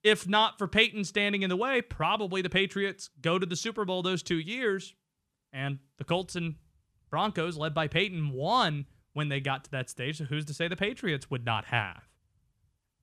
If not for Peyton standing in the way, probably the Patriots go to the Super Bowl those two years, and the Colts and Broncos, led by Peyton, won when they got to that stage. So who's to say the Patriots would not have?